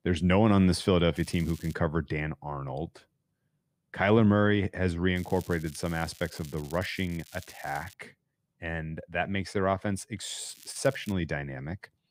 There's no one on this Philadelphia team who can cover Dan Arnold. Kyler Murray has reincorporated some aspects of the rushing attack, and that makes their offense ex- exceptionally dynamic.